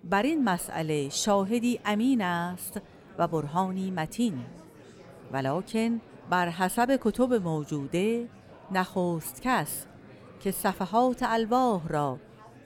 بر این مسئله شاهدی امین است و برهانی متین ولیکن بر حسب کتب موجوده نخوست کس که صفحات الواح را